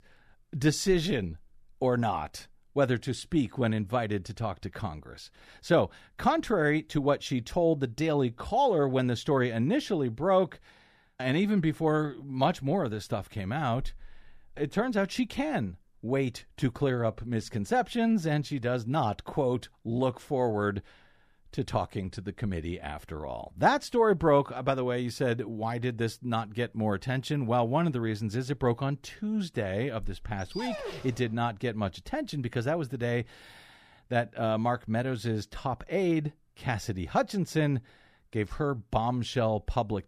decision or not whether to speak when invited to talk to congress so contrary to what she told the daily caller when the story initially broke and even before much more of this stuff came out it turns out she can wait to clear up misconceptions and she does not quote look forward to talking to the committee after all. That story broke, uh, by the way. You said, why did this not get more attention? Well, one of the reasons is it broke on Tuesday of this past week. It did not get much attention because that was the day that uh, Mark Meadows' top aide, Cassidy Hutchinson, gave her bombshell public